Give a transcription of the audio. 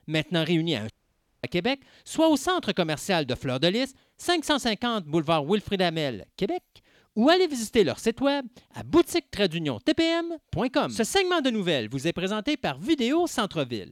maintenant réunis à un endroit à Québec, soit au Centre commercial de Fleur-de-Lys, 550 boulevard Wilfrid-Amel, Québec, ou allez visiter leur site web à boutique-traduion TPM.com. Ce segment de nouvelles vous est présenté par Vidéo